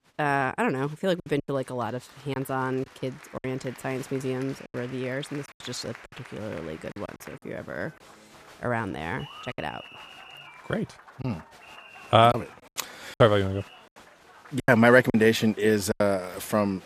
uh I don't know, I feel like we've been to like a lot of hands on kids oriented science museums over the years, and this was just a particularly good one. So if you're ever around there, check it out. Great. Mm. Uh Carval, you wanna go? Yeah, my recommendation is uh, from